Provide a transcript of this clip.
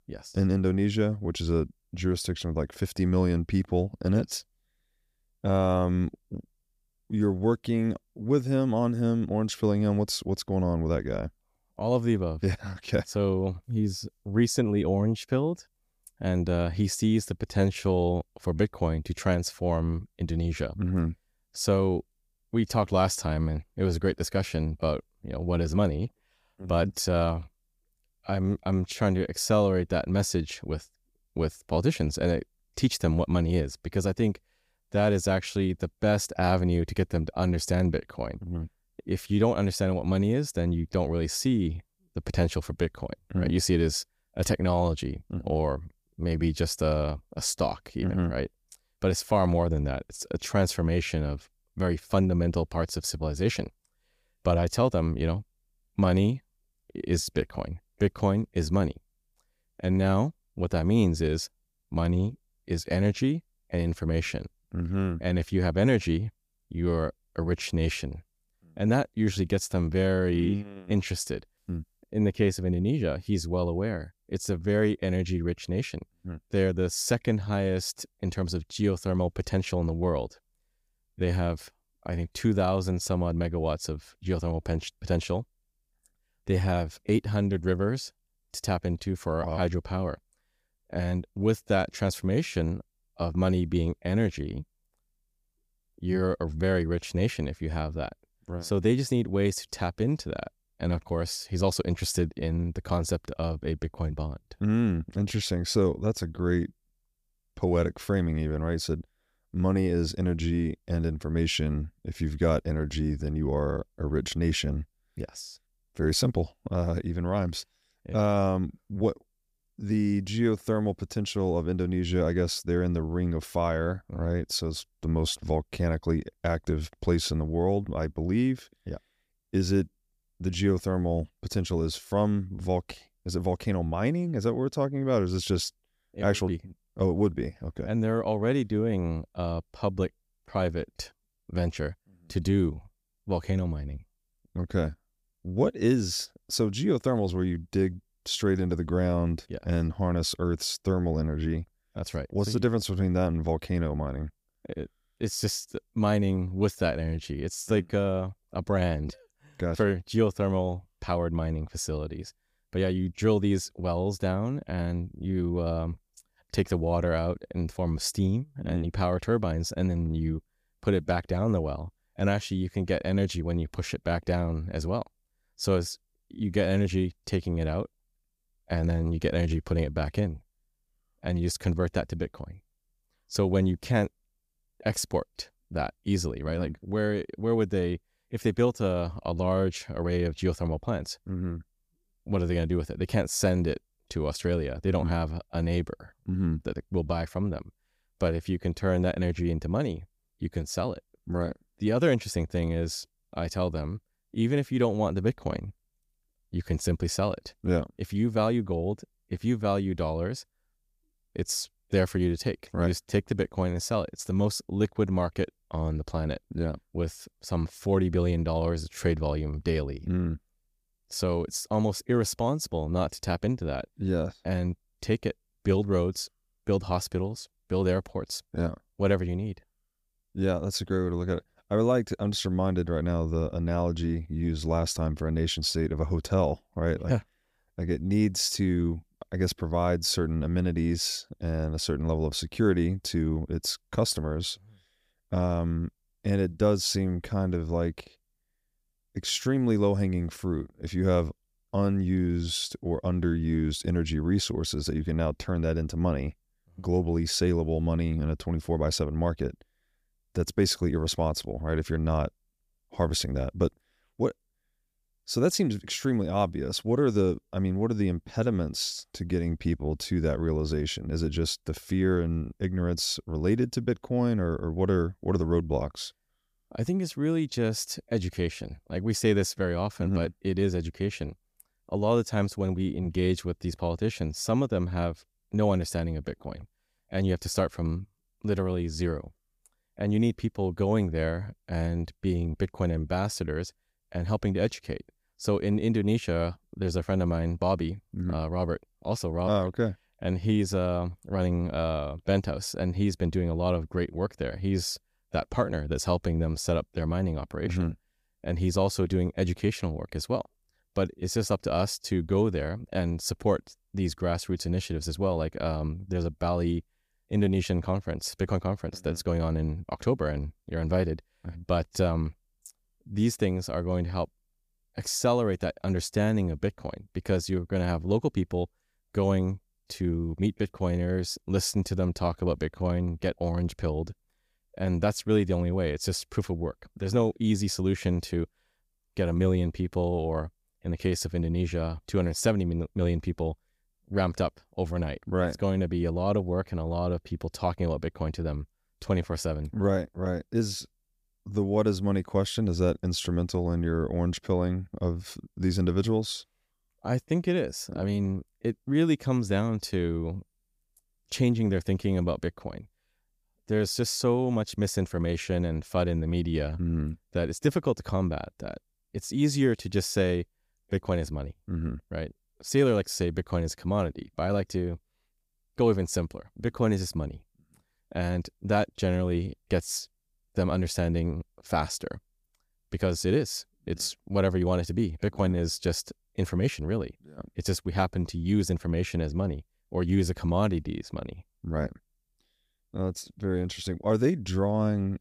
yes, in Indonesia, which is a jurisdiction with like 50 million people in it. Um. You're working with him, on him, orange filling him. What's what's going on with that guy? All of the above. Yeah. Okay. So he's recently orange filled, and uh, he sees the potential for Bitcoin to transform Indonesia. Mm-hmm. So we talked last time, and it was a great discussion about you know what is money, mm-hmm. but uh, I'm I'm trying to accelerate that message with with politicians and I teach them what money is because I think. That is actually the best avenue to get them to understand Bitcoin. Mm-hmm. If you don't understand what money is, then you don't really see the potential for Bitcoin, mm-hmm. right? You see it as a technology mm-hmm. or maybe just a, a stock even, mm-hmm. right? But it's far more than that. It's a transformation of very fundamental parts of civilization. But I tell them, you know, money is Bitcoin. Bitcoin is money. And now what that means is money is energy and information. Mm-hmm. And if you have energy, you're a rich nation. And that usually gets them very interested. Mm. In the case of Indonesia, he's well aware it's a very energy rich nation. Mm. They're the second highest in terms of geothermal potential in the world. They have, I think, 2000 some odd megawatts of geothermal potential. They have 800 rivers to tap into for wow. hydropower. And with that transformation, of money being energy, you're a very rich nation if you have that. Right. So they just need ways to tap into that. And of course, he's also interested in the concept of a Bitcoin bond. Mm, interesting. So that's a great poetic framing, even, right? He said, Money is energy and information. If you've got energy, then you are a rich nation. Yes. Very simple. Uh, even rhymes. Yeah. Um, what? The geothermal potential of Indonesia, I guess they're in the ring of fire, right? So it's the most volcanically active place in the world, I believe. Yeah. Is it the geothermal potential is from volc is it volcano mining? Is that what we're talking about? Or is this just actually? Oh, it would be. Okay. And they're already doing a public private venture to do volcano mining. Okay. What is so geothermal is where you dig straight into the ground yeah. and harness Earth's thermal energy that's right what's so the you, difference between that and volcano mining it, it's just mining with that energy it's like a, a brand gotcha. for geothermal powered mining facilities but yeah you drill these wells down and you um, take the water out in the form of steam and mm-hmm. you power turbines and then you put it back down the well and actually you can get energy when you push it back down as well so as you get energy taking it out and then you get energy putting it back in and you just convert that to bitcoin so when you can't export that easily right mm-hmm. like where where would they if they built a, a large array of geothermal plants mm-hmm. what are they going to do with it they can't send it to australia they don't mm-hmm. have a neighbor mm-hmm. that will buy from them but if you can turn that energy into money you can sell it right the other interesting thing is i tell them even if you don't want the bitcoin you can simply sell it. Yeah. If you value gold, if you value dollars, it's there for you to take. Right. You just take the Bitcoin and sell it. It's the most liquid market on the planet. Yeah. With some forty billion dollars of trade volume daily. Mm. So it's almost irresponsible not to tap into that. Yeah. And take it, build roads, build hospitals, build airports. Yeah. Whatever you need. Yeah. That's a great way to look at it. I would like to, I'm just reminded right now, of the analogy you used last time for a nation state of a hotel, right? Like, yeah. like it needs to, I guess, provide certain amenities and a certain level of security to its customers. Um, and it does seem kind of like extremely low hanging fruit if you have unused or underused energy resources that you can now turn that into money, globally saleable money in a 24 by 7 market. That's basically irresponsible, right? If you're not harvesting that, but what, so that seems extremely obvious. What are the, I mean, what are the impediments to getting people to that realization? Is it just the fear and ignorance related to Bitcoin or, or what are, what are the roadblocks? I think it's really just education. Like we say this very often, mm-hmm. but it is education. A lot of the times when we engage with these politicians, some of them have no understanding of Bitcoin and you have to start from literally zero. And you need people going there and being Bitcoin ambassadors and helping to educate. So in Indonesia, there's a friend of mine, Bobby mm-hmm. uh, Robert, also Robert. Ah, okay. And he's uh, running uh, Bentos, and he's been doing a lot of great work there. He's that partner that's helping them set up their mining operation, mm-hmm. and he's also doing educational work as well. But it's just up to us to go there and support these grassroots initiatives as well. Like um, there's a Bali. Indonesian conference, Bitcoin conference that's going on in October, and you're invited. Right. But um, these things are going to help accelerate that understanding of Bitcoin because you're going to have local people going to meet Bitcoiners, listen to them talk about Bitcoin, get orange pilled. And that's really the only way. It's just proof of work. There's no easy solution to get a million people, or in the case of Indonesia, 270 million people. Ramped up overnight, right It's going to be a lot of work and a lot of people talking about Bitcoin to them twenty four seven right right is the what is money question? is that instrumental in your orange pilling of these individuals? I think it is. I mean, it really comes down to changing their thinking about Bitcoin. There's just so much misinformation and fud in the media mm-hmm. that it's difficult to combat that it's easier to just say Bitcoin is money mm-hmm. right. Sailor likes to say Bitcoin is a commodity, but I like to go even simpler. Bitcoin is just money. And that generally gets them understanding faster because it is. It's whatever you want it to be. Bitcoin is just information, really. Yeah. It's just we happen to use information as money or use a commodity as money. Right. Now that's very interesting. Are they drawing